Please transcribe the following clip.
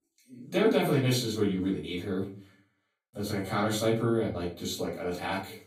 there are definitely missions where you really need her that's like a counter sniper and like just like an attack